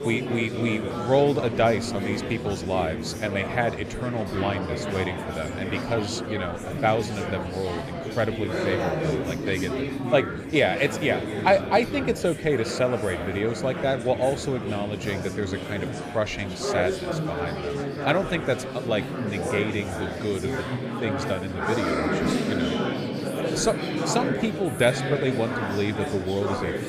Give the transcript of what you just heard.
we we we rolled a dice on these people's lives and they had eternal blindness waiting for them and because you know a thousand of them rolled incredibly favorably like they get the like yeah it's yeah i i think it's okay to celebrate videos like that while also acknowledging that there's a kind of crushing sadness behind them i don't think that's uh, like negating the good of the things done in the video it's just you know uh, so some people desperately want to believe that the world is a